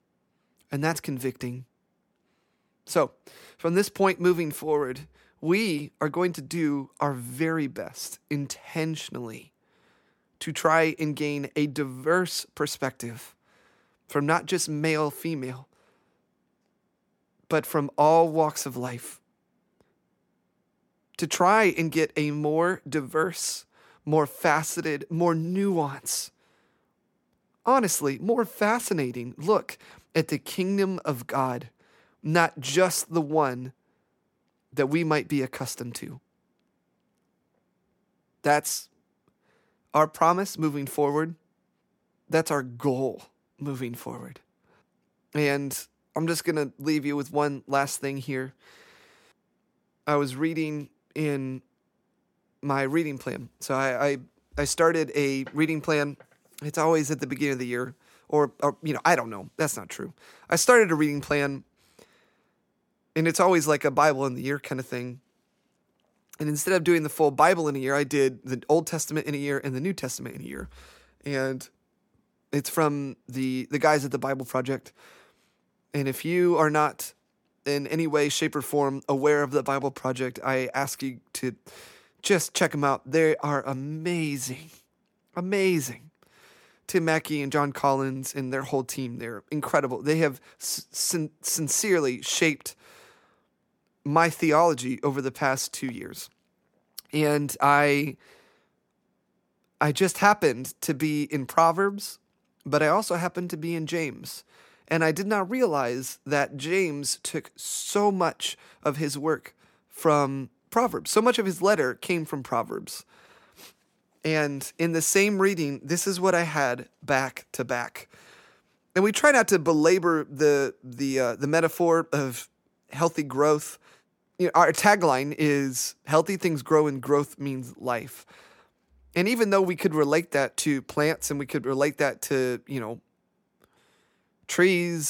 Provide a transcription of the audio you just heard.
and that's convicting so from this point moving forward we are going to do our very best, intentionally, to try and gain a diverse perspective, from not just male- female, but from all walks of life. To try and get a more diverse, more faceted, more nuanced. Honestly, more fascinating, look at the kingdom of God, not just the one, that we might be accustomed to. That's our promise moving forward. That's our goal moving forward. And I'm just gonna leave you with one last thing here. I was reading in my reading plan, so I I, I started a reading plan. It's always at the beginning of the year, or, or you know, I don't know. That's not true. I started a reading plan. And it's always like a Bible in the year kind of thing. And instead of doing the full Bible in a year, I did the Old Testament in a year and the New Testament in a year. And it's from the, the guys at the Bible Project. And if you are not in any way, shape, or form aware of the Bible Project, I ask you to just check them out. They are amazing. Amazing. Tim Mackey and John Collins and their whole team, they're incredible. They have sin- sincerely shaped. My theology over the past two years, and I, I just happened to be in Proverbs, but I also happened to be in James, and I did not realize that James took so much of his work from Proverbs. So much of his letter came from Proverbs, and in the same reading, this is what I had back to back. And we try not to belabor the the uh, the metaphor of healthy growth our tagline is healthy things grow and growth means life and even though we could relate that to plants and we could relate that to you know trees